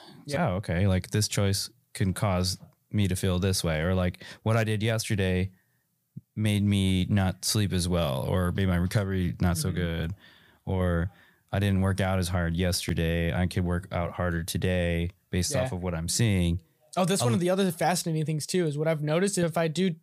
So, yeah, oh, okay. Like this choice can cause me to feel this way, or like what I did yesterday made me not sleep as well, or made my recovery not so mm-hmm. good or i didn't work out as hard yesterday i could work out harder today based yeah. off of what i'm seeing oh that's I'll one of the other fascinating things too is what i've noticed if i do